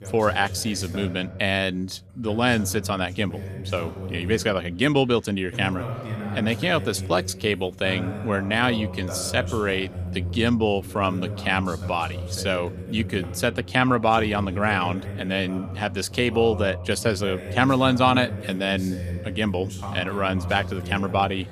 four axes of movement and the lens sits on that gimbal. So, you know, you basically have like a gimbal built into your camera. And they came out with this flex cable thing where now you can separate the gimbal from the camera body. So you could set the camera body on the ground and then have this cable that just has a camera lens on it and then a gimbal and it runs back to the camera body.